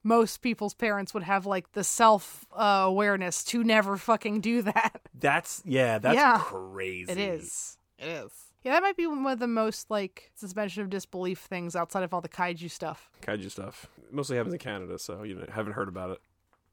most people's parents would have like the self uh, awareness to never fucking do that. That's, yeah, that's yeah. crazy. It is. It is. Yeah, that might be one of the most like suspension of disbelief things outside of all the kaiju stuff. Kaiju stuff. Mostly happens in Canada, so you haven't heard about it.